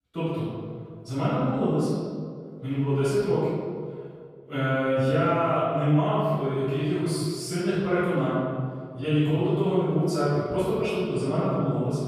Тобто, за мене помолилося, мені було 10 років. Я не мав якихось сильних переконань, я ніколи до того не був в церкві. Просто пройшли люди. За мене помолилися,